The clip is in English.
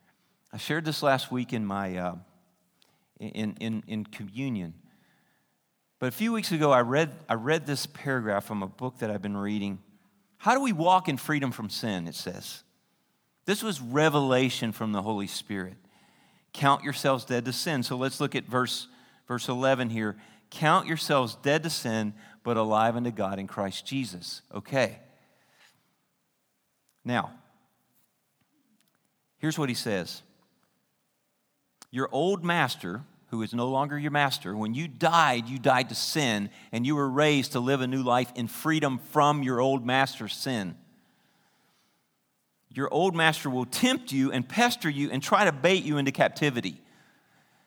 I shared this last week in my uh, in, in, in communion. But a few weeks ago, I read, I read this paragraph from a book that I've been reading. How do we walk in freedom from sin? It says. This was revelation from the Holy Spirit. Count yourselves dead to sin. So let's look at verse 7. Verse 11 here, count yourselves dead to sin, but alive unto God in Christ Jesus. Okay. Now, here's what he says Your old master, who is no longer your master, when you died, you died to sin, and you were raised to live a new life in freedom from your old master's sin. Your old master will tempt you and pester you and try to bait you into captivity.